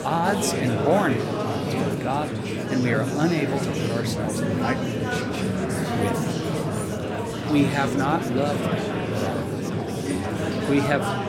odds and born at odds with God, and we are unable to put ourselves in right relationship with God. We have not loved God with our whole heart. We have